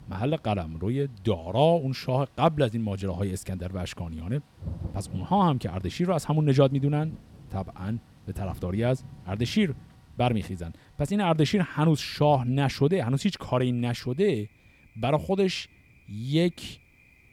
محل قلم روی دارا اون شاه قبل از این ماجراهای اسکندر و اشکانیانه پس اونها هم که اردشیر رو از همون نجات میدونن طبعا به طرفداری از اردشیر برمیخیزن پس این اردشیر هنوز شاه نشده هنوز هیچ کاری نشده برا خودش